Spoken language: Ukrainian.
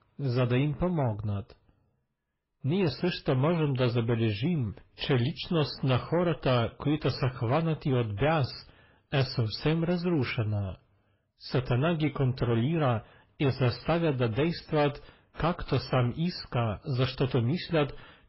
за да им помогнат ние също можем да забележим че личност на хората, които са хванати от бяс, е съвсем разрушена сатана ги контролира и заставя да действат както сам иска, защото мислят